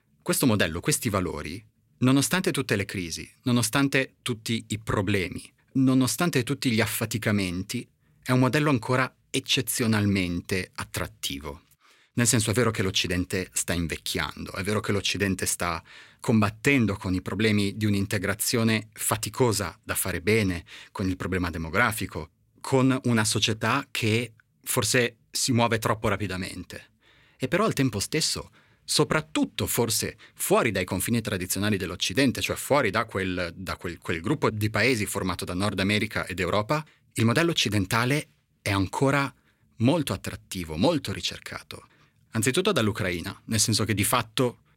Questo modello, questi valori, nonostante tutte le crisi, nonostante tutti i problemi, nonostante tutti gli affaticamenti, è un modello ancora eccezionalmente attrattivo. Nel senso è vero che l'Occidente sta invecchiando, è vero che l'Occidente sta combattendo con i problemi di un'integrazione faticosa da fare bene, con il problema demografico, con una società che forse si muove troppo rapidamente. E però al tempo stesso, soprattutto forse fuori dai confini tradizionali dell'Occidente, cioè fuori da quel, da quel, quel gruppo di paesi formato da Nord America ed Europa, il modello occidentale è ancora molto attrattivo, molto ricercato. Anzitutto dall'Ucraina, nel senso che di fatto